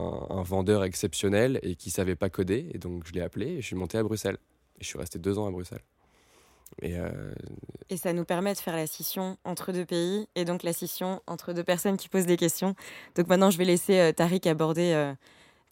un vendeur exceptionnel et qui savait pas coder. Et donc je l'ai appelé et je suis monté à Bruxelles. et Je suis resté deux ans à Bruxelles. Et, euh... et ça nous permet de faire la scission entre deux pays et donc la scission entre deux personnes qui posent des questions. Donc maintenant je vais laisser euh, Tariq aborder euh,